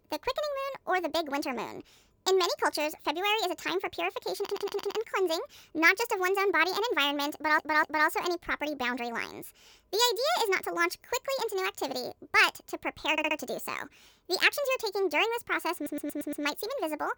the quickening moon, or the big winter moon. In many cultures, February is a time for purification and cleansing, not just of one's own body and environment, but also any property boundary lines. The idea is not to launch quickly into new activity, but to prepare to do so. The actions you're taking during this process might seem invisible